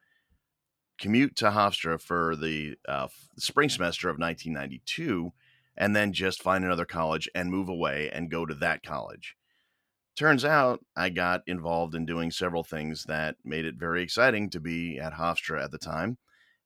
commute to Hofstra for the uh, f- spring semester of 1992, and then just find another college and move away and go to that college. Turns out I got involved in doing several things that made it very exciting to be at Hofstra at the time,